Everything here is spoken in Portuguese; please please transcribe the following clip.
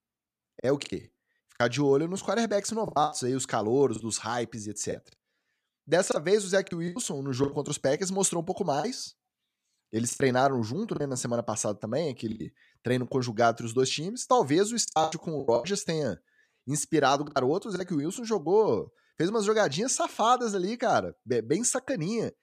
é o quê? Ficar de olho nos quarterbacks novatos, aí, os caloros dos hypes e etc. Dessa vez, o Zac Wilson, no jogo contra os Packers, mostrou um pouco mais. Eles treinaram junto, né, na semana passada também, aquele treino conjugado entre os dois times. Talvez o estágio com o Rodgers tenha inspirado garoto, o Zach Wilson jogou fez umas jogadinhas safadas ali cara, bem sacaninha